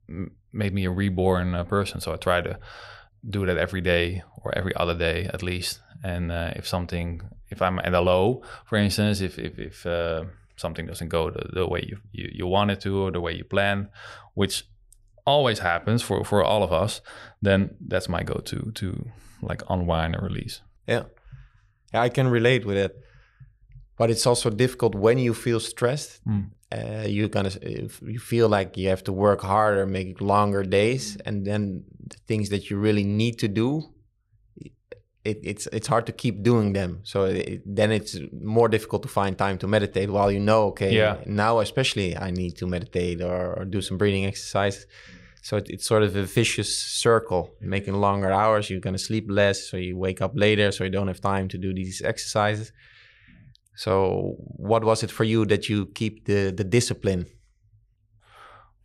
made me a reborn uh, person so i try to do that every day or every other day at least and uh, if something, if I'm at a low, for instance, if, if, if uh, something doesn't go the, the way you, you, you want it to or the way you plan, which always happens for, for all of us, then that's my go-to to like unwind and release. Yeah, I can relate with it. But it's also difficult when you feel stressed. Mm. Uh, you're gonna, if you feel like you have to work harder, make longer days, and then the things that you really need to do it, it's it's hard to keep doing them. So it, then it's more difficult to find time to meditate. While you know, okay, yeah. now especially I need to meditate or, or do some breathing exercise. So it, it's sort of a vicious circle. You're making longer hours, you're gonna sleep less, so you wake up later, so you don't have time to do these exercises. So what was it for you that you keep the the discipline?